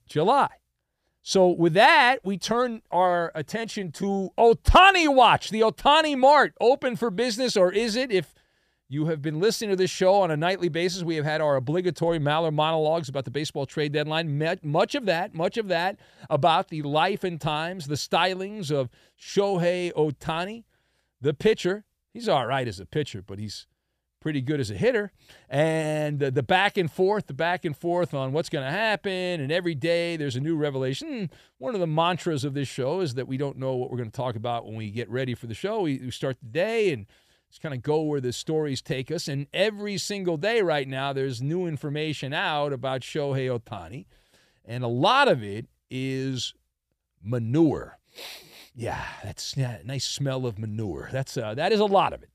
July. So with that, we turn our attention to Otani Watch, the Otani Mart, open for business. Or is it if you have been listening to this show on a nightly basis, we have had our obligatory malar monologues about the baseball trade deadline. Met much of that, much of that about the life and times, the stylings of Shohei Otani, the pitcher. He's all right as a pitcher, but he's Pretty good as a hitter, and the, the back and forth, the back and forth on what's going to happen. And every day, there's a new revelation. One of the mantras of this show is that we don't know what we're going to talk about when we get ready for the show. We, we start the day and just kind of go where the stories take us. And every single day, right now, there's new information out about Shohei Otani, and a lot of it is manure. Yeah, that's a yeah, nice smell of manure. That's uh, that is a lot of it.